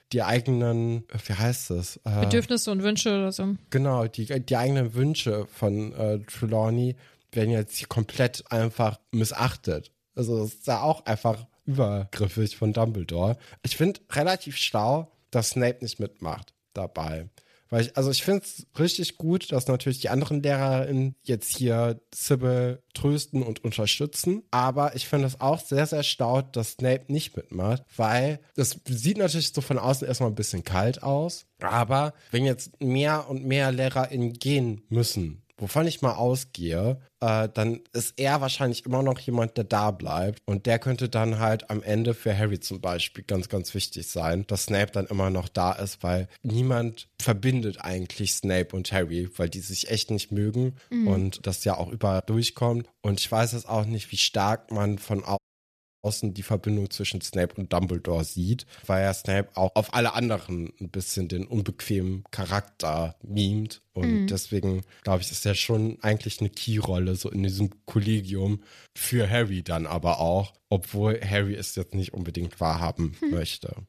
die eigenen, wie heißt es äh, Bedürfnisse und Wünsche oder so. Genau, die, die eigenen Wünsche von äh, Trelawney werden jetzt hier komplett einfach missachtet. Also das ist ja auch einfach übergriffig von Dumbledore. Ich finde relativ schlau, dass Snape nicht mitmacht dabei. Weil ich, also ich finde es richtig gut, dass natürlich die anderen LehrerInnen jetzt hier Sibyl trösten und unterstützen, aber ich finde es auch sehr, sehr staut, dass Snape nicht mitmacht, weil das sieht natürlich so von außen erstmal ein bisschen kalt aus, aber wenn jetzt mehr und mehr LehrerInnen gehen müssen, wovon ich mal ausgehe... Dann ist er wahrscheinlich immer noch jemand, der da bleibt und der könnte dann halt am Ende für Harry zum Beispiel ganz ganz wichtig sein, dass Snape dann immer noch da ist, weil niemand verbindet eigentlich Snape und Harry, weil die sich echt nicht mögen mm. und das ja auch überall durchkommt. Und ich weiß es auch nicht, wie stark man von außen die Verbindung zwischen Snape und Dumbledore sieht, weil ja Snape auch auf alle anderen ein bisschen den unbequemen Charakter memmt und mm. deswegen glaube ich, das ist ja schon eigentlich eine Keyrolle so in diesem Kollegium für Harry dann aber auch, obwohl Harry es jetzt nicht unbedingt wahrhaben hm. möchte.